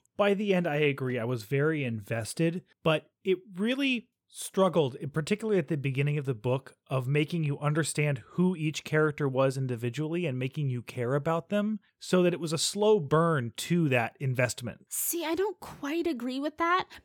By the end I agree I was very invested, but it really struggled, particularly at the beginning of the book of making you understand who each character was individually and making you care about them so that it was a slow burn to that investment. See, I don't quite agree with that.